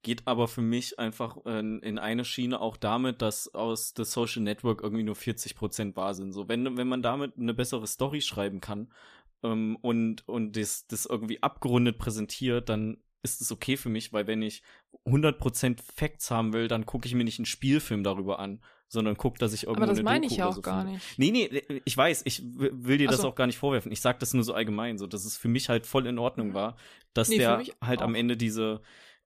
geht aber für mich einfach äh, in eine Schiene auch damit dass aus das Social Network irgendwie nur 40% Prozent wahr sind so wenn wenn man damit eine bessere Story schreiben kann ähm, und und das das irgendwie abgerundet präsentiert dann ist es okay für mich, weil wenn ich 100% Facts haben will, dann gucke ich mir nicht einen Spielfilm darüber an, sondern gucke, dass ich Aber das meine Doku ich auch so. gar nicht. Nee, nee, ich weiß, ich will, will dir Ach das so. auch gar nicht vorwerfen. Ich sage das nur so allgemein, so dass es für mich halt voll in Ordnung war, dass nee, der halt am Ende diese,